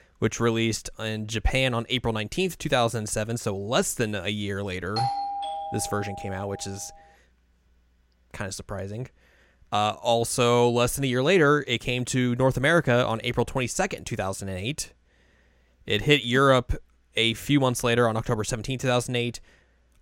which released in Japan on April 19th, 2007. So, less than a year later, this version came out, which is kind of surprising. Uh, also, less than a year later, it came to North America on April 22nd, 2008. It hit Europe a few months later on October 17th, 2008,